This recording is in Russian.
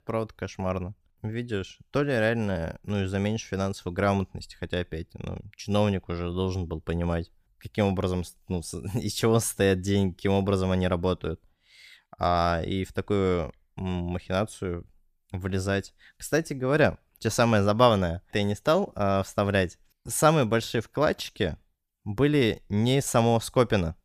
правда кошмарно. Видишь, то ли реально, ну и за финансовую грамотность, хотя опять ну, чиновник уже должен был понимать, каким образом, ну, из чего состоят деньги, каким образом они работают. А, и в такую махинацию влезать. Кстати говоря, те самое забавное, ты не стал а, вставлять. Самые большие вкладчики были не из самого Скопина,